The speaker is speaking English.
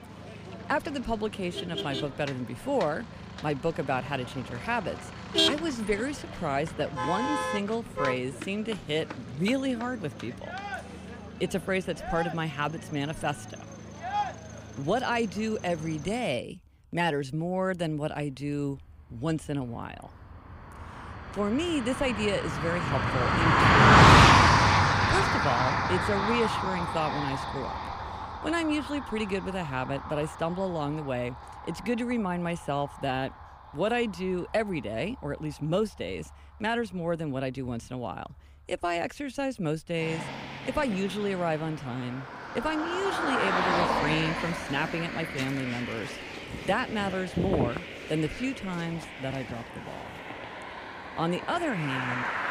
After the publication of my book, Better Than Before, my book about how to change your habits, I was very surprised that one single phrase seemed to hit really hard with people. It's a phrase that's part of my habits manifesto. What I do every day matters more than what I do once in a while. For me, this idea is very helpful in two directions. First of all, it's a reassuring thought when I screw up. When I'm usually pretty good with a habit, but I stumble along the way, it's good to remind myself that. What I do every day, or at least most days, matters more than what I do once in a while. If I exercise most days, if I usually arrive on time, if I'm usually able to refrain from snapping at my family members, that matters more than the few times that I drop the ball. On the other hand,